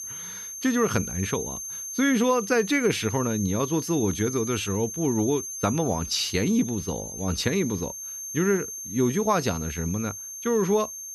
，这就是很难受啊！所以说，在这个时候呢，你要做自我抉择的时候，不如咱们往前一步走，往前一步走。就是有句话讲的是什么呢？就是说